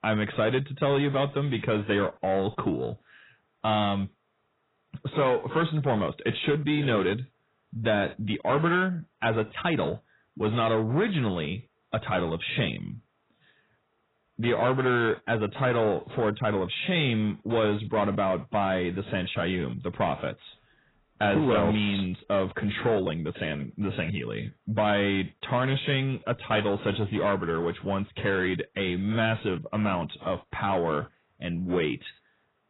I'm excited to tell you about them because they are all cool. Um, so first and foremost, it should be noted that the arbiter as a title was not originally a title of shame. The arbiter, as a title for a title of shame, was brought about by the San Shayum, the prophets, as a means of controlling the San the Sangheili by tarnishing a title such as the arbiter, which once carried a massive amount of power and weight uh,